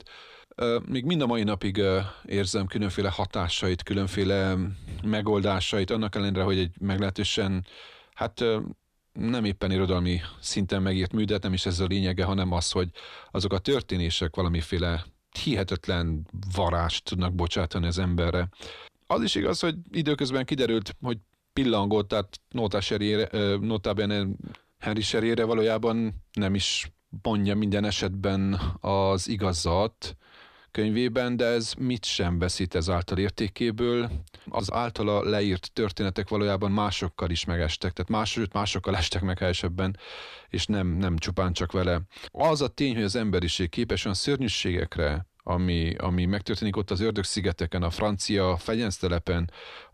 Még mind a mai napig érzem különféle hatásait, különféle megoldásait, annak ellenére, hogy egy meglehetősen, hát nem éppen irodalmi szinten megírt mű, is ez a lényege, hanem az, hogy azok a történések valamiféle hihetetlen varást tudnak bocsátani az emberre. Az is igaz, hogy időközben kiderült, hogy pillangott, tehát notabene Nota Henry serére valójában nem is mondja minden esetben az igazat, Könyvében, de ez mit sem veszít ez által értékéből. Az általa leírt történetek valójában másokkal is megestek, tehát másról, másokkal estek meg helyesebben, és nem nem csupán csak vele. Az a tény, hogy az emberiség képes olyan szörnyűségekre, ami, ami megtörténik ott az ördögszigeteken, a francia fegyensztelepen,